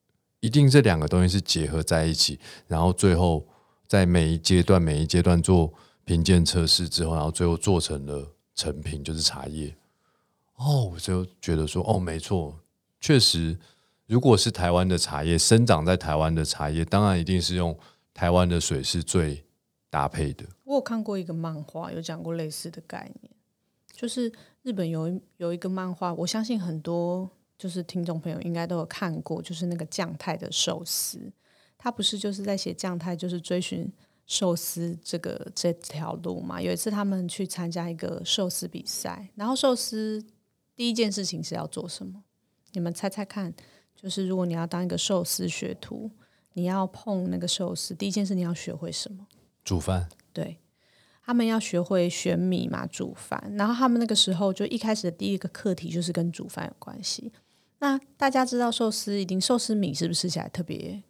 一定这两个东西是结合在一起，然后最后在每一阶段每一阶段做评鉴测试之后，然后最后做成了成品就是茶叶。哦，我就觉得说，哦，没错，确实，如果是台湾的茶叶，生长在台湾的茶叶，当然一定是用台湾的水是最。搭配的，我有看过一个漫画，有讲过类似的概念，就是日本有有一个漫画，我相信很多就是听众朋友应该都有看过，就是那个将太的寿司，他不是就是在写降太，就是追寻寿司这个这条路嘛。有一次他们去参加一个寿司比赛，然后寿司第一件事情是要做什么？你们猜猜看，就是如果你要当一个寿司学徒，你要碰那个寿司，第一件事你要学会什么？煮饭，对他们要学会选米嘛，煮饭。然后他们那个时候就一开始的第一个课题就是跟煮饭有关系。那大家知道寿司，一定寿司米是不是吃起来特别